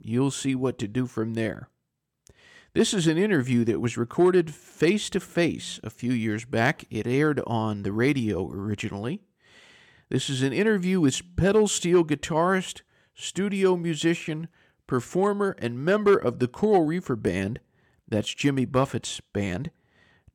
You'll see what to do from there. This is an interview that was recorded face to face a few years back. It aired on the radio originally. This is an interview with pedal steel guitarist, studio musician, performer and member of the Coral Reefer band that's Jimmy Buffett's band,